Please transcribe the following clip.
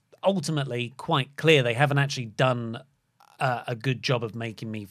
ultimately quite clear they haven't actually done. Uh, a good job of making me